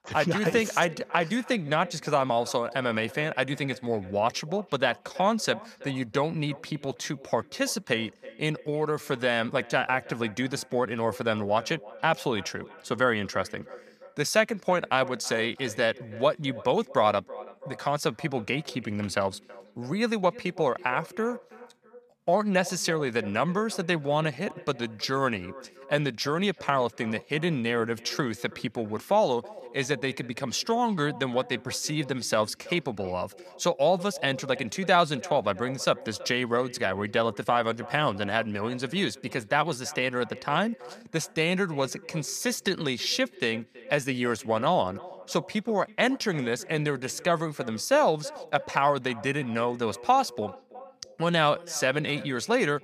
i do think I, I do think not just because i'm also an mma fan i do think it's more watchable but that concept that you don't need people to participate in order for them like to actively do the sport in order for them to watch it absolutely true so very interesting the second point i would say is that what you both brought up the concept of people gatekeeping themselves, really what people are after aren't necessarily the numbers that they want to hit, but the journey. And the journey of powerlifting, the hidden narrative truth that people would follow is that they could become stronger than what they perceived themselves capable of. So all of us entered, like in 2012, I bring this up, this Jay Rhodes guy where he dealt at the 500 pounds and had millions of views because that was the standard at the time. The standard was consistently shifting as the years went on. So people were entering this and they're discovering for themselves a power they didn't know that was possible. Well now 7 8 years later